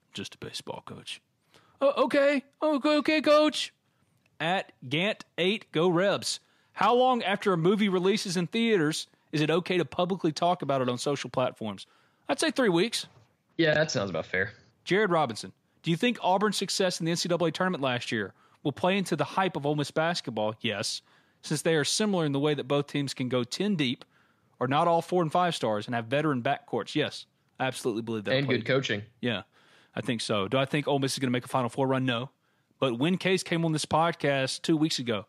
just a baseball coach. Oh okay. oh, okay. okay, coach. At Gant eight go rebs. How long after a movie releases in theaters is it okay to publicly talk about it on social platforms? I'd say three weeks. Yeah, that sounds about fair. Jared Robinson. Do you think Auburn's success in the NCAA tournament last year will play into the hype of Ole Miss Basketball? Yes since they are similar in the way that both teams can go 10 deep, or not all four and five stars and have veteran backcourts. Yes, I absolutely believe that. And good coaching. It. Yeah, I think so. Do I think Ole Miss is going to make a Final Four run? No. But when Case came on this podcast two weeks ago